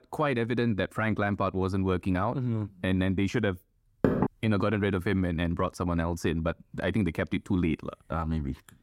quite evident that Frank Lampard wasn't working out. Mm-hmm. And then they should have you know, gotten rid of him and, and brought someone else in. But I think they kept it too late. Uh, maybe. Could be, could be. All